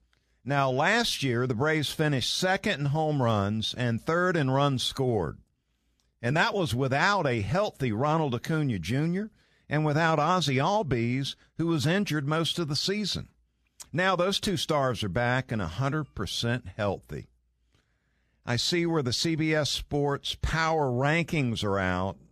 Now, last year, the Braves finished second in home runs and third in runs scored. And that was without a healthy Ronald Acuna Jr. and without Ozzy Albies, who was injured most of the season. Now, those two stars are back and 100% healthy. I see where the CBS Sports Power Rankings are out